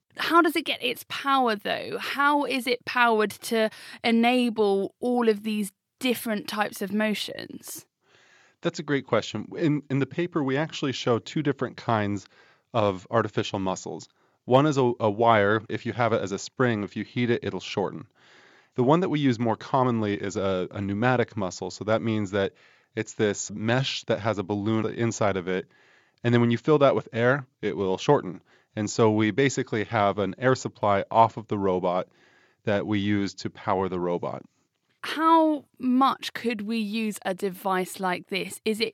How does it get its power though? How is it powered to enable all of these different types of motions? That's a great question. In in the paper, we actually show two different kinds of artificial muscles. One is a, a wire. If you have it as a spring, if you heat it, it'll shorten. The one that we use more commonly is a, a pneumatic muscle, so that means that it's this mesh that has a balloon inside of it. And then when you fill that with air, it will shorten. And so we basically have an air supply off of the robot that we use to power the robot. How much could we use a device like this? Is